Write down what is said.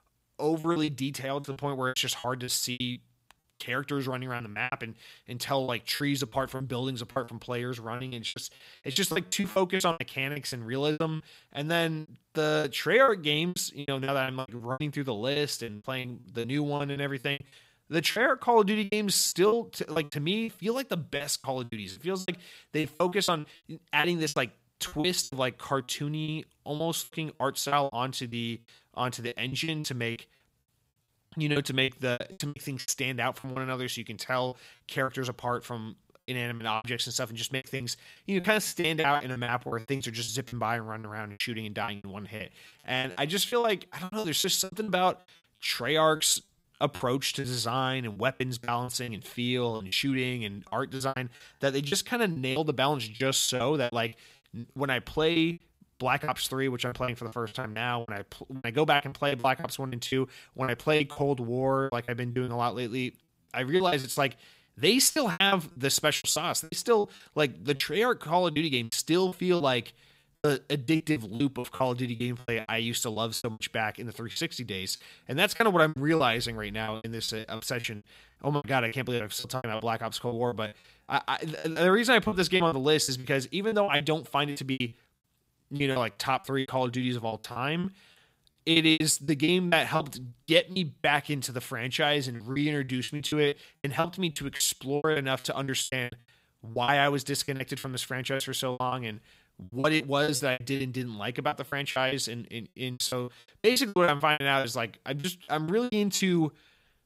overly detailed to the point where it's just hard to see characters running around the map and, and tell like trees apart from buildings apart from players running and it's just it's just like too focused on mechanics and realism and then the trey games you know now that i'm like running through the list and playing the new one and everything the Treyarch call of duty games still t- like to me feel like the best call of duties it feels like they focus on adding this like twist of like cartoony almost looking art style onto the onto the engine to make you know to make the to make things stand out from one another so you can tell characters apart from inanimate objects and stuff and just make things you know kind of stand out in a map where things are just zipping by and running around and shooting and dying in one hit and i just feel like i don't know there's just something about treyarch's approach to design and weapons balancing and feel and shooting and art design that they just kind of nailed the balance just so that like when i play Black Ops Three, which I'm playing for the first time now. When I when I go back and play Black Ops One and Two, when I play Cold War, like I've been doing a lot lately, I realize it's like they still have the special sauce. They still like the Treyarch Call of Duty games still feel like the addictive loop of Call of Duty gameplay I used to love so much back in the 360 days. And that's kind of what I'm realizing right now in this obsession. Oh my god, I can't believe I'm still talking about Black Ops Cold War. But I, I, the reason I put this game on the list is because even though I don't find it to be you know like top three call of duties of all time it is the game that helped get me back into the franchise and reintroduce me to it and helped me to explore it enough to understand why i was disconnected from this franchise for so long and what it was that i did and didn't like about the franchise and, and, and so basically what i'm finding out is like i'm just i'm really into